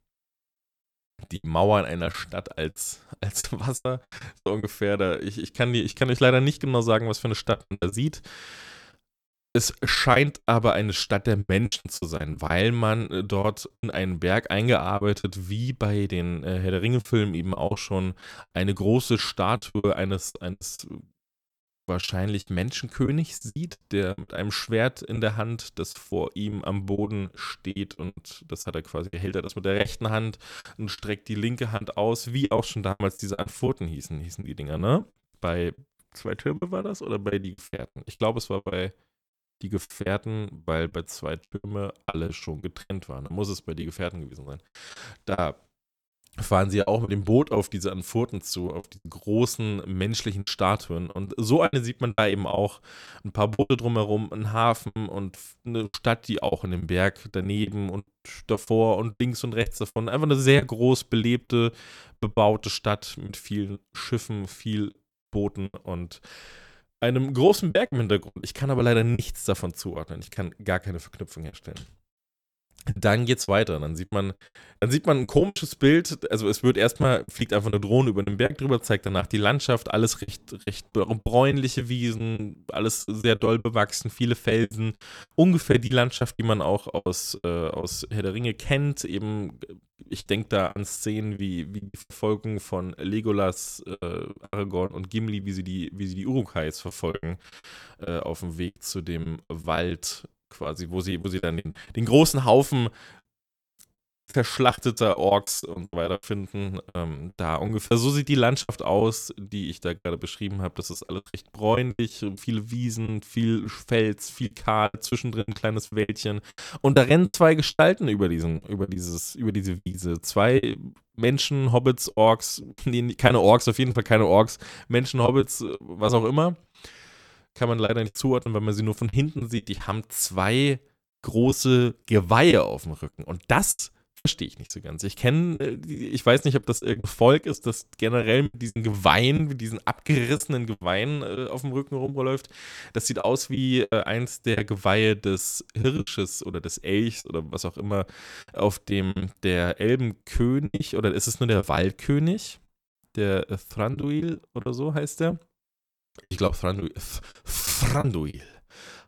die Mauern einer Stadt als, als Wasser, so ungefähr. Da. Ich, ich, kann die, ich kann euch leider nicht genau sagen, was für eine Stadt man da sieht. Es scheint aber eine Stadt der Menschen zu sein, weil man dort in einen Berg eingearbeitet, wie bei den äh, Herr der Ringe-Filmen eben auch schon eine große Statue eines. eines wahrscheinlich Menschenkönig sieht, der mit einem Schwert in der Hand, das vor ihm am Boden steht, und das hat er quasi hält er das mit der rechten Hand und streckt die linke Hand aus, wie auch schon damals diese Anfoten hießen, hießen die Dinger, ne? Bei zwei Türme war das oder bei die Gefährten? Ich glaube, es war bei die Gefährten, weil bei zwei Türme alle schon getrennt waren. Da muss es bei die Gefährten gewesen sein. Da Fahren Sie ja auch mit dem Boot auf diese Anfurten zu, auf diese großen menschlichen Statuen. Und so eine sieht man da eben auch. Ein paar Boote drumherum, ein Hafen und eine Stadt, die auch in dem Berg daneben und davor und links und rechts davon. Einfach eine sehr groß belebte, bebaute Stadt mit vielen Schiffen, vielen Booten und einem großen Berg im Hintergrund. Ich kann aber leider nichts davon zuordnen. Ich kann gar keine Verknüpfung herstellen. Dann geht es weiter. Dann sieht, man, dann sieht man ein komisches Bild. Also, es wird erstmal, fliegt einfach eine Drohne über den Berg drüber, zeigt danach die Landschaft. Alles recht, recht bräunliche Wiesen, alles sehr doll bewachsen, viele Felsen. Ungefähr die Landschaft, die man auch aus, äh, aus Herr der Ringe kennt. Eben, ich denke da an Szenen wie, wie die Verfolgung von Legolas, äh, Aragorn und Gimli, wie sie die, die Urukais verfolgen äh, auf dem Weg zu dem Wald. Quasi, wo sie, wo sie dann den, den großen Haufen verschlachteter Orks und so weiter finden. Ähm, da ungefähr so sieht die Landschaft aus, die ich da gerade beschrieben habe. Das ist alles recht bräunlich, viele Wiesen, viel Fels, viel kahl, zwischendrin ein kleines Wäldchen. Und da rennen zwei Gestalten über, diesen, über, dieses, über diese Wiese: zwei Menschen, Hobbits, Orks, nee, keine Orks, auf jeden Fall keine Orks, Menschen, Hobbits, was auch immer. Kann man leider nicht zuordnen, weil man sie nur von hinten sieht. Die haben zwei große Geweihe auf dem Rücken. Und das verstehe ich nicht so ganz. Ich, kenn, ich weiß nicht, ob das irgendein Volk ist, das generell mit diesen Geweihen, mit diesen abgerissenen Geweihen auf dem Rücken rumläuft. Das sieht aus wie eins der Geweihe des Hirsches oder des Elchs oder was auch immer. Auf dem der Elbenkönig oder ist es nur der Waldkönig? Der Thranduil oder so heißt er. Ich glaube, franduil Th-